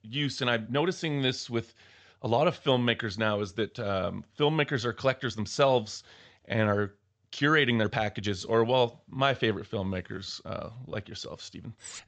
use. And I'm noticing this with a lot of filmmakers now is that um, filmmakers are collectors themselves and are curating their packages or well my favorite filmmakers uh, like yourself Stephen